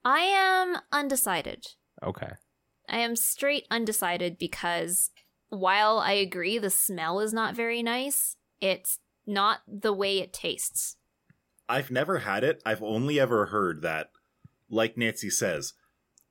I am undecided. Okay i am straight undecided because while i agree the smell is not very nice it's not the way it tastes i've never had it i've only ever heard that like nancy says